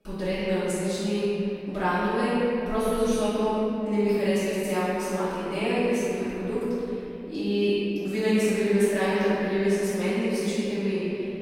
подред на различни брандове, просто защото не ми харесва изцяло самата идея или самия продукт. И винаги са били безкрайно търпеливи с мен и всичките ми